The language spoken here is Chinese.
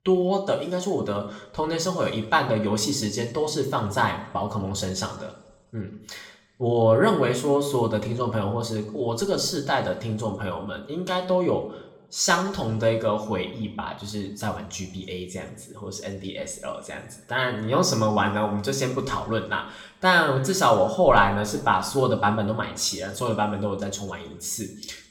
多的。应该说，我的童年生活有一半的游戏时间都是放在宝可梦身上的。嗯，我认为说，所有的听众朋友，或是我这个世代的听众朋友们，应该都有。相同的一个回忆吧，就是在玩 G B A 这样子，或是 N D S L 这样子。当然，你用什么玩呢？我们就先不讨论啦。但至少我后来呢，是把所有的版本都买齐了，所有的版本都有再重玩一次